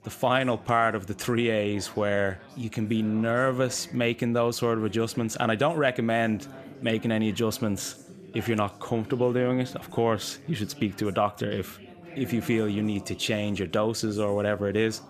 the final part of the three A's where you can be nervous making those sort of adjustments. And I don't recommend making any adjustments. If you're not comfortable doing it, of course you should speak to a doctor if if you feel you need to change your doses or whatever it is.